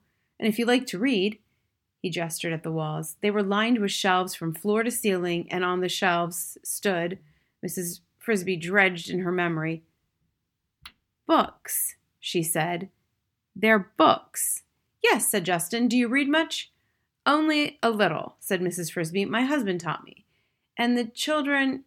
And if you like to read, he gestured at the walls. They were lined with shelves from floor to ceiling, and on the shelves stood, Mrs. Frisbee dredged in her memory, books, she said. They're books. Yes, said Justin. Do you read much? Only a little, said Mrs. Frisbee. My husband taught me. And the children,